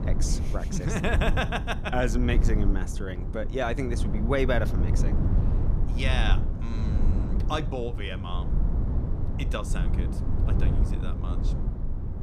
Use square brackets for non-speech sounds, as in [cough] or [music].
x rex [laughs] as mixing and mastering but yeah i think this would be way better for mixing yeah mm, i bought vmr it does sound good I don't use it that much.